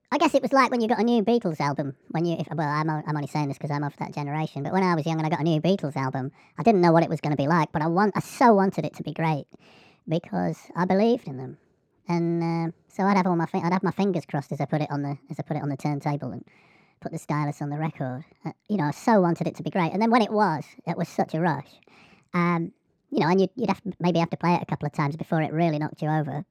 I guess it was like when you got a new Beatles album. When you if well, I'm I'm only saying this because I'm of that generation. But when I was young and I got a new Beatles album, I didn't know what it was going to be like. But I, want, I so wanted it to be great because I believed in them, and uh, so I'd have all my fi- I'd have my fingers crossed as I put it on the as I put it on the turntable and put the stylus on the record. I, you know, I so wanted it to be great. And then when it was, it was such a rush um you know and you you'd have maybe have to play it a couple of times before it really knocked you over